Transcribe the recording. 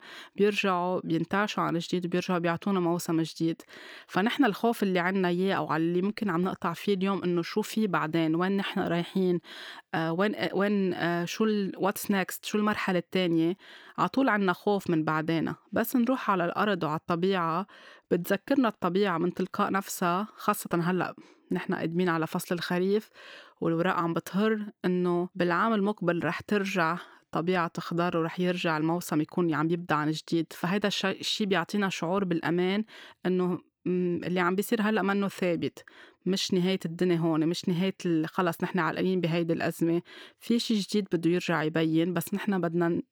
بيرجعوا بينتعشوا عن جديد وبيرجعوا بيعطونا موسم جديد فنحن الخوف اللي عنا ياه أو اللي ممكن عم نقطع فيه اليوم إنه شو في بعدين وين نحن رايحين وين شو ال شو المرحلة التانية على طول عنا خوف من بعدنا بس نروح على الأرض وعلى الطبيعة بتذكرنا الطبيعة من تلقاء نفسها خاصة هلا نحن قادمين على فصل الخريف والوراء عم بتهر إنه بالعام المقبل رح ترجع طبيعة خضر ورح يرجع الموسم يكون عم يعني يبدأ عن جديد فهذا الشيء بيعطينا شعور بالأمان إنه اللي عم بيصير هلا منه ثابت مش نهاية الدنيا هون مش نهاية خلص نحن علقانين بهيدي الأزمة في شيء جديد بده يرجع يبين بس نحن بدنا